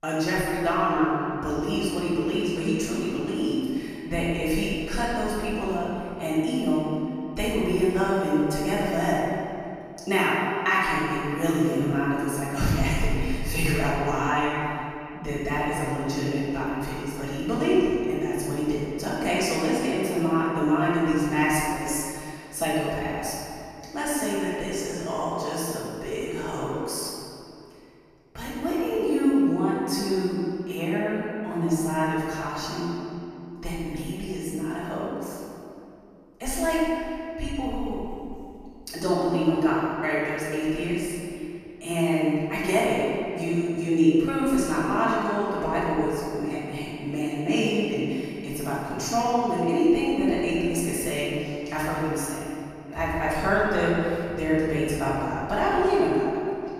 a Jeffrey Dahmer believes what he believes but he truly believed that if he cut those people up and eat them they would be in love and together forever now. I can't get really in the mind of a psychopath and figure out why that that is a legitimate thought of his, but he believed it, and that's what he did it's okay, so let's get into my the mind of these maskless psychopaths. Let's say that this is all just a big hoax, but wouldn't you want to err on the side of caution that maybe it's not a hoax? It's like people who don't believe in God, right? There's atheists, and I get it. You you need proof. It's not logical. The Bible was man made, and it's about control and anything that an atheist could say. I've heard them say. I've I've heard their their debates about God. But I believe in God.